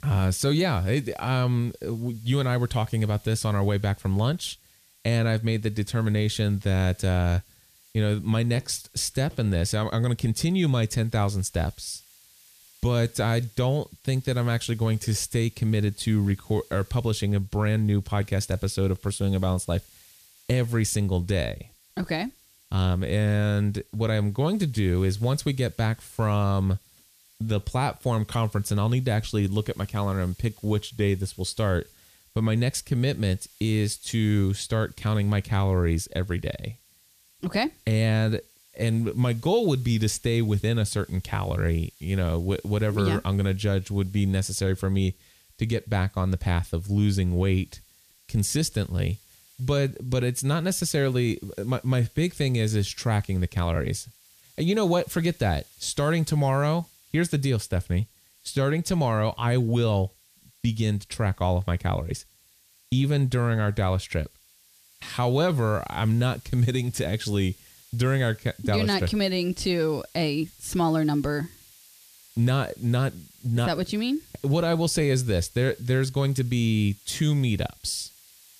so yeah, it, um, you and I were talking about this on our way back from lunch, and I've made the determination that. uh, you know, my next step in this, I'm gonna continue my ten thousand steps, but I don't think that I'm actually going to stay committed to record or publishing a brand new podcast episode of Pursuing a Balanced Life every single day. Okay. Um, and what I'm going to do is once we get back from the platform conference, and I'll need to actually look at my calendar and pick which day this will start, but my next commitment is to start counting my calories every day okay and and my goal would be to stay within a certain calorie you know wh- whatever yeah. i'm gonna judge would be necessary for me to get back on the path of losing weight consistently but but it's not necessarily my, my big thing is is tracking the calories and you know what forget that starting tomorrow here's the deal stephanie starting tomorrow i will begin to track all of my calories even during our dallas trip However, I'm not committing to actually during our. Dallas You're not trip, committing to a smaller number. Not, not, not. Is that what you mean? What I will say is this: there, there's going to be two meetups